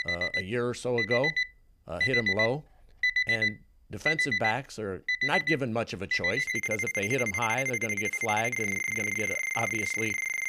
uh, a year or so ago, uh, hit him low. And defensive backs are not given much of a choice because if they hit him high, they're going to get flagged and going to get obviously